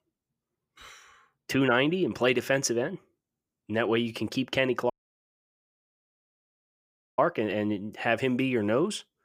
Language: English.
290 and play defensive end? And that way you can keep Kenny Clark and, and have him be your nose?